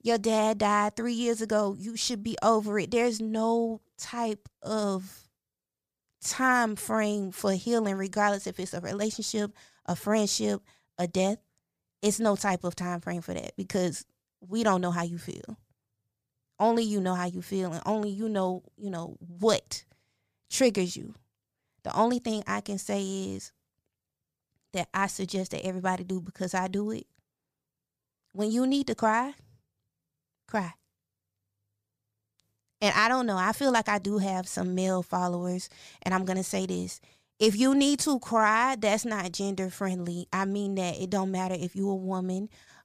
your dad died three years ago. You should be over it. There's no type of time frame for healing, regardless if it's a relationship, a friendship, a death. It's no type of time frame for that because we don't know how you feel only you know how you feel and only you know, you know, what triggers you. The only thing I can say is that I suggest that everybody do because I do it. When you need to cry, cry. And I don't know. I feel like I do have some male followers and I'm going to say this. If you need to cry, that's not gender friendly. I mean that it don't matter if you're a woman,